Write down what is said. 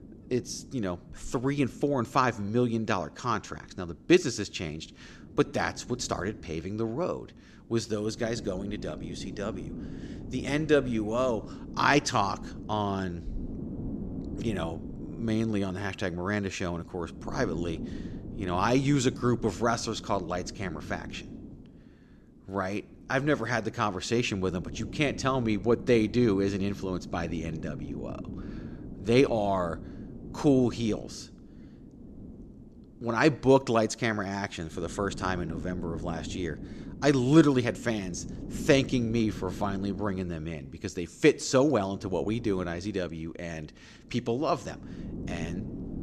it's you know three and four and five million dollar contracts now the business has changed but that's what started paving the road was those guys going to wcw the nwo i talk on you know mainly on the hashtag miranda show and of course privately you know, I use a group of wrestlers called Lights Camera Faction, right? I've never had the conversation with them, but you can't tell me what they do isn't influenced by the NWO. They are cool heels. When I booked Lights Camera Action for the first time in November of last year, I literally had fans thanking me for finally bringing them in because they fit so well into what we do in IZW and people love them. And